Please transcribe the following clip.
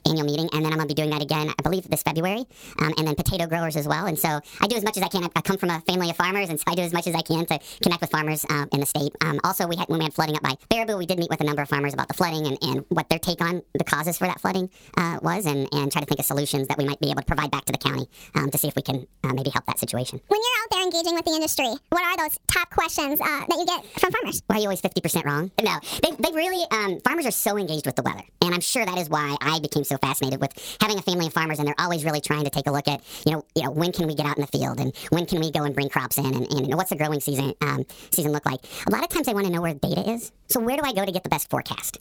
annual meeting, and then I'm going to be doing that again, I believe, this February. Um, and then potato growers as well, and so I do as much as I can. I, I come from a family of farmers, and so I do as much as I can to connect with farmers uh, in the state. Um, also, we had when we had flooding up by Baraboo, we did meet with a number of farmers about the flooding and, and what their take on the causes for that flooding uh, was, and and try to think of solutions that we might be able to provide back to the county um, to see if we can uh, maybe help that situation. When you are out there engaging with the industry, what are those? Top questions uh, that you get from farmers. Why well, are you always fifty percent wrong? No, they, they really. Um, farmers are so engaged with the weather, and I'm sure that is why I became so fascinated with having a family of farmers. And they're always really trying to take a look at, you know, you know, when can we get out in the field, and when can we go and bring crops in, and and, and what's the growing season um, season look like? A lot of times, they want to know where data is. So, where do I go to get the best forecast?